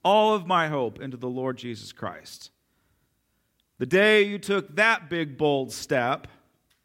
all of my hope into the Lord Jesus Christ. The day you took that big, bold step,